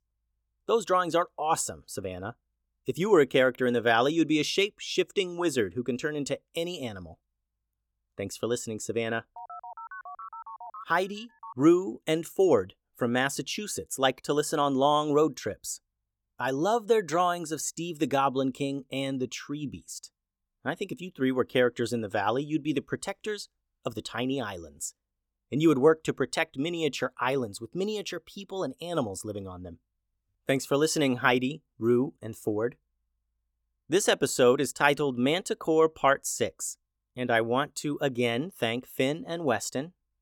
Those drawings are awesome, Savannah. If you were a character in the Valley, you'd be a shape-shifting wizard who can turn into any animal. Thanks for listening, Savannah. Heidi, Rue, and Ford from massachusetts like to listen on long road trips i love their drawings of steve the goblin king and the tree beast and i think if you three were characters in the valley you'd be the protectors of the tiny islands and you would work to protect miniature islands with miniature people and animals living on them thanks for listening heidi rue and ford this episode is titled manticore part 6 and i want to again thank finn and weston